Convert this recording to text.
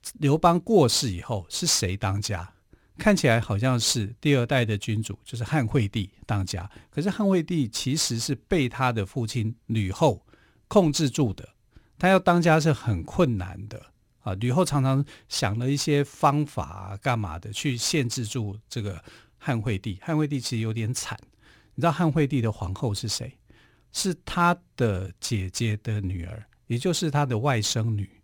刘邦过世以后是谁当家？看起来好像是第二代的君主，就是汉惠帝当家。可是汉惠帝其实是被他的父亲吕后。控制住的，他要当家是很困难的啊！吕、呃、后常常想了一些方法干嘛的去限制住这个汉惠帝？汉惠帝其实有点惨，你知道汉惠帝的皇后是谁？是他的姐姐的女儿，也就是他的外甥女